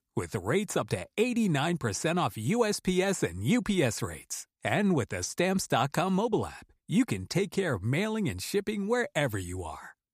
With rates up to 89% off USPS and UPS rates. And with the Stamps.com mobile app, you can take care of mailing and shipping wherever you are.